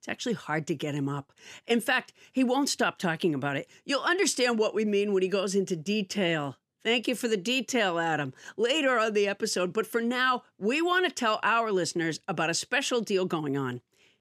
actually hard to get him up. In fact, he won't stop talking about it. You'll understand what we mean when he goes into detail. Thank you for the detail, Adam, later on the episode. But for now, we want to tell our listeners about a special deal going on.